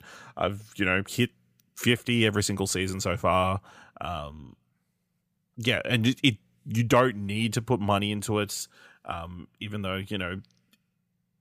I've you know hit 50 every single season so far um, yeah and it, it you don't need to put money into it um, even though you know